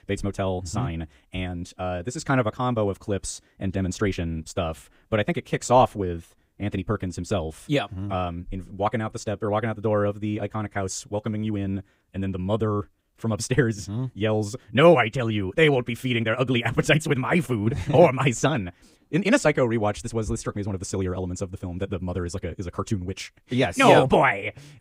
Bates Motel mm-hmm. sign, and uh, this is kind of a combo of clips and demonstration stuff. But I think it kicks off with. Anthony Perkins himself, yeah, mm-hmm. um, in walking out the step or walking out the door of the iconic house, welcoming you in, and then the mother from upstairs mm-hmm. yells, "No, I tell you, they won't be feeding their ugly appetites with my food or my son." in In a psycho rewatch, this was this struck me as one of the sillier elements of the film that the mother is like a is a cartoon witch yes no yeah. boy